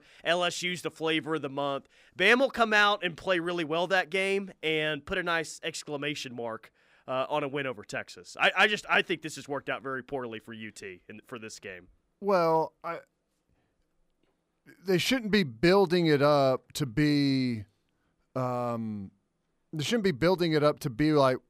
LSU's the flavor of the month. Bam will come out and play really well that game and put a nice exclamation mark uh, on a win over Texas. I, I just I think this has worked out very poorly for UT in, for this game. Well, I. They shouldn't be building it up to be. Um, there shouldn't be building it up to be like